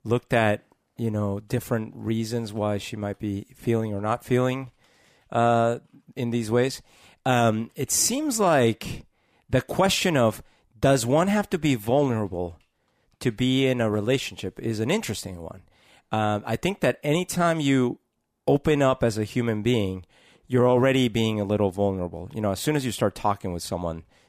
looked at you know, different reasons why she might be feeling or not feeling uh, in these ways. Um, it seems like the question of does one have to be vulnerable – to be in a relationship is an interesting one. Um, I think that anytime you open up as a human being, you 're already being a little vulnerable. You know as soon as you start talking with someone,